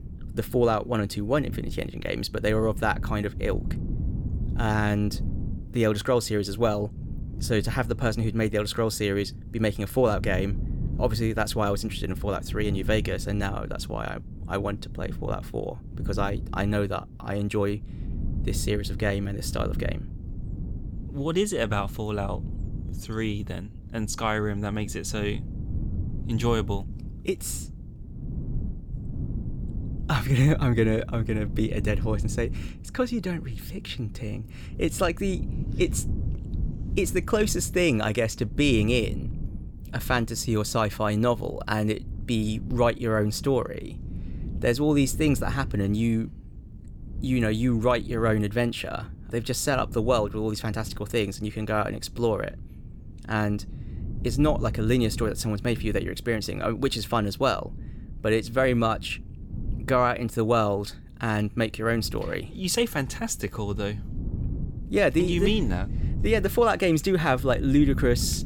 the Fallout One and Two weren't Infinity Engine games, but they were of that kind of ilk, and the Elder Scrolls series as well. So to have the person who'd made the Elder Scrolls series be making a Fallout game, obviously that's why I was interested in Fallout Three and New Vegas, and now that's why I I want to play Fallout Four because I I know that I enjoy this series of game and this style of game. What is it about Fallout Three then and Skyrim that makes it so enjoyable? It's I'm gonna, I'm gonna I'm gonna beat a dead horse and say, It's cause you don't read fiction ting. It's like the it's it's the closest thing, I guess, to being in a fantasy or sci fi novel and it be write your own story. There's all these things that happen and you you know, you write your own adventure. They've just set up the world with all these fantastical things, and you can go out and explore it. And it's not like a linear story that someone's made for you that you're experiencing, which is fun as well. But it's very much go out into the world and make your own story. You say fantastical, though. Yeah, the, you the, mean that? The, yeah, the Fallout games do have like ludicrous